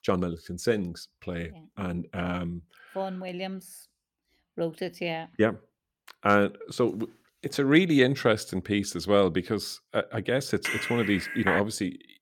John Millington sings play yeah. and, um, Vaughan Williams wrote it. Yeah. Yeah. Uh, so w- it's a really interesting piece as well, because uh, I guess it's, it's one of these, you know, obviously